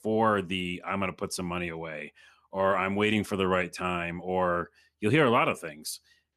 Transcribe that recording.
the i'm going to put some money away or i'm waiting for the right time or you'll hear a lot of things